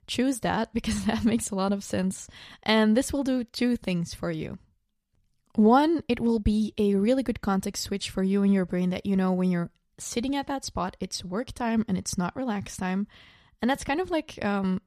choose that because that makes a lot of sense. And this will do two things for you. One, it will be a really good context switch for you and your brain that you know when you're sitting at that spot, it's work time and it's not relaxed time. And that's kind of like, um,